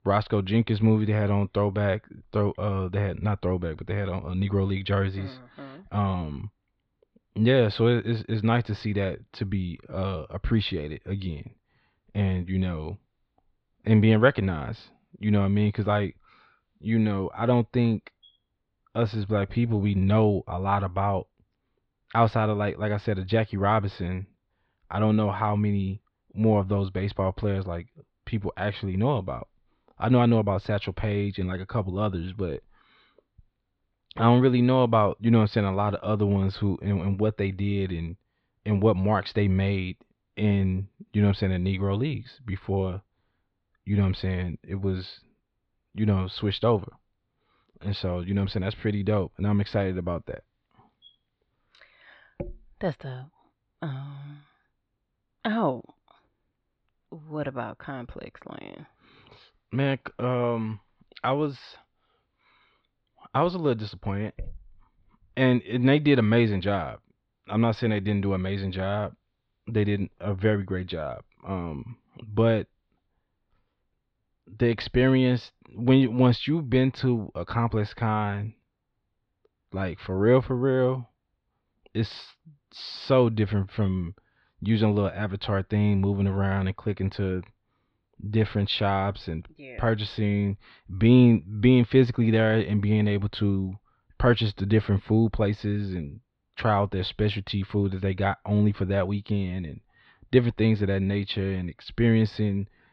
Roscoe Jenkins movie they had on throwback throw uh they had not throwback but they had on, on Negro League jerseys. Mm-hmm. Um. Yeah. So it, it's it's nice to see that to be uh appreciated again, and you know, and being recognized. You know what I mean? Cause I, you know, I don't think. Us as black people, we know a lot about outside of like, like I said, a Jackie Robinson. I don't know how many more of those baseball players, like people actually know about. I know I know about Satchel Page and like a couple others, but I don't really know about, you know, what I'm saying a lot of other ones who and, and what they did and and what marks they made in, you know, what I'm saying the Negro leagues before you know, what I'm saying it was, you know, switched over and so you know what i'm saying that's pretty dope and i'm excited about that that's the um, oh what about complex land mac um, i was i was a little disappointed and, and they did an amazing job i'm not saying they didn't do an amazing job they did a very great job um, but the experience When once you've been to a complex kind, like for real, for real, it's so different from using a little avatar thing, moving around and clicking to different shops and purchasing. Being being physically there and being able to purchase the different food places and try out their specialty food that they got only for that weekend and different things of that nature and experiencing.